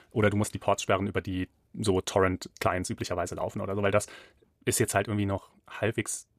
oder du musst die Ports sperren, über die so Torrent-Clients üblicherweise laufen oder so, weil das ist jetzt halt irgendwie noch halbwegs